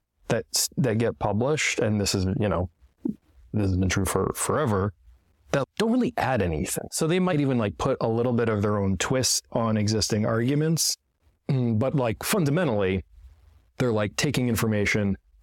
that that get published and this is you know this has been true for forever that don't really add anything so they might even like put a little bit of their own twist on existing arguments but like fundamentally they're like taking information